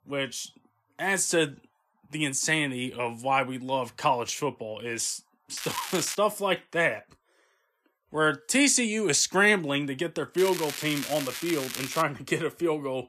which as to the insanity of why we love college football is st- stuff like that where tcu is scrambling to get their field goal team on the field and trying to get a field goal